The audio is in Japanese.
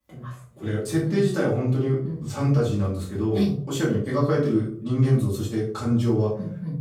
てますこれ設定自体は本当にフ、う、ァ、ん、ンタジーなんですけど、うんはい、おっしゃるように描かれてる人間像そして感情は